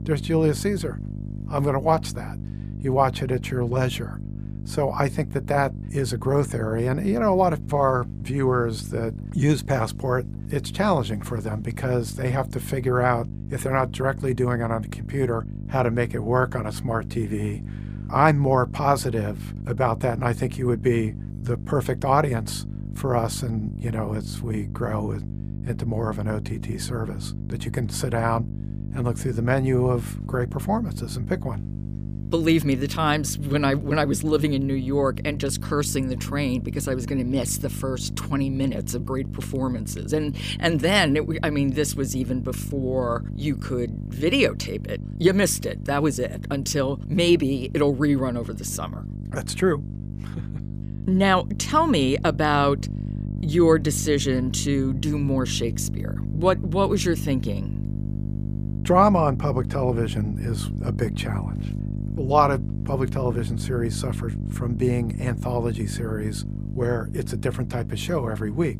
there's Julius Caesar. I'm going to watch that. You watch it at your leisure. So I think that that is a growth area. And, you know, a lot of our viewers that use Passport, it's challenging for them because they have to figure out, if they're not directly doing it on a computer, how to make it work on a smart TV. I'm more positive about that. And I think you would be the perfect audience for us. And, you know, as we grow, it, into more of an OTT service that you can sit down and look through the menu of great performances and pick one. Believe me, the times when I when I was living in New York and just cursing the train because I was going to miss the first twenty minutes of great performances, and and then it, I mean, this was even before you could videotape it. You missed it. That was it. Until maybe it'll rerun over the summer. That's true. now tell me about. Your decision to do more Shakespeare? What, what was your thinking? Drama on public television is a big challenge. A lot of public television series suffer from being anthology series where it's a different type of show every